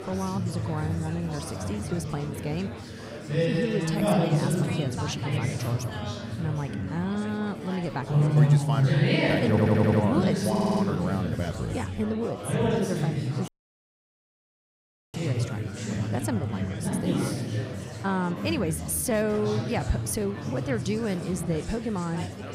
for a while, who was a grown woman in her 60s. who was playing this game who would text me to ask my kids where she could find a Charizard. And I'm like, "Uh, let me get back with you on or that." Or you just find her in the backyard in the wandering around in the bathroom. Yeah, in the woods mm-hmm. with her phone. It was very strange. That's a midlife crisis there for you. Um anyways, so yeah, po- so what they're doing is they Pokémon